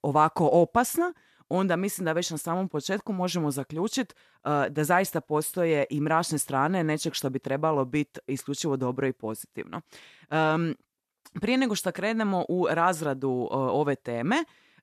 ovako opasna, onda mislim da već na samom početku možemo zaključiti uh, da zaista postoje i mračne strane nečeg što bi trebalo biti isključivo dobro i pozitivno. Um, prije nego što krenemo u razradu uh, ove teme uh,